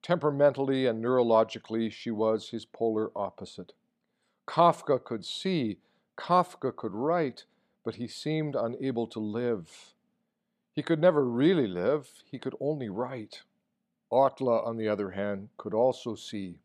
temperamentally and neurologically she was his polar opposite. Kafka could see, Kafka could write, but he seemed unable to live. He could never really live, he could only write. Otla, on the other hand, could also see.